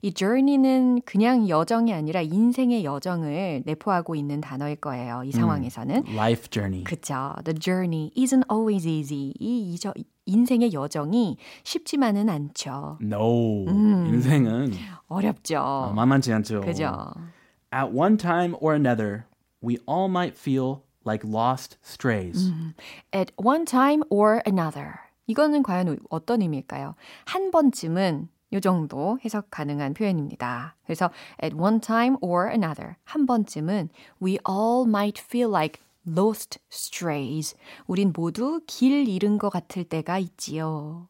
이 저니는 그냥 여정이 아니라 인생의 여정을 내포하고 있는 단어일 거예요. 이 상황에서는. Mm, life journey. 그렇죠. The journey isn't always easy. 이이죠. 인생의 여정이 쉽지만은 않죠. No. 음, 인생은 어렵죠. 아, 만만치 않죠. 그죠. At one time or another, we all might feel like lost strays. At one time or another. 이거는 과연 어떤 의미일까요? 한 번쯤은 요 정도 해석 가능한 표현입니다. 그래서 at one time or another, 한 번쯤은 we all might feel like Lost strays. 모두 길 잃은 거 같을 때가 있지요.